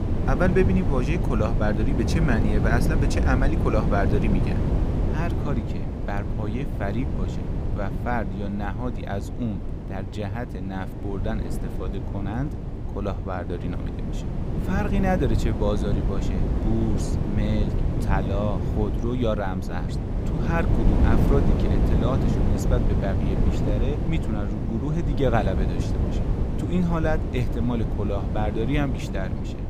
اول ببینیم واژه کلاهبرداری به چه معنیه و اصلا به چه عملی کلاهبرداری میگن هر کاری که بر پایه فریب باشه و فرد یا نهادی از اون در جهت نفت بردن استفاده کنند کلاهبرداری نامیده میشه فرقی نداره چه بازاری باشه بورس ملک طلا خودرو یا رمز ارز تو هر کدوم افرادی که اطلاعاتشون نسبت به بقیه بیشتره میتونن رو گروه دیگه غلبه داشته باشن تو این حالت احتمال کلاهبرداری هم بیشتر میشه